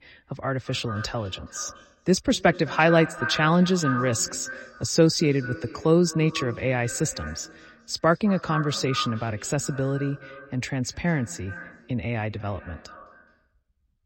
of artificial intelligence. This perspective highlights the challenges and risks associated with the closed nature of AI systems, sparking a conversation about accessibility and transparency in AI development.